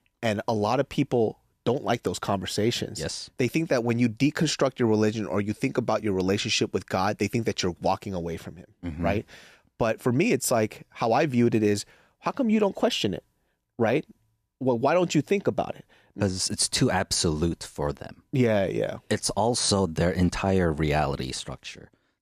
right? and a lot of people don't like those conversations. Yes. They think that when you deconstruct your religion or you think about your relationship with God, they think that you're walking away from him, mm-hmm. right? But for me it's like how I viewed it is how come you don't question it, right? Well why don't you think about it? Cuz it's too absolute for them. Yeah, yeah. It's also their entire reality structure.